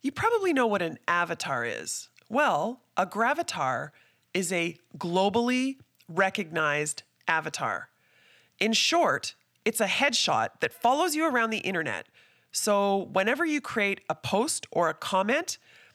You probably know what an avatar is. Well, a Gravatar is a globally Recognized avatar. In short, it's a headshot that follows you around the internet. So whenever you create a post or a comment,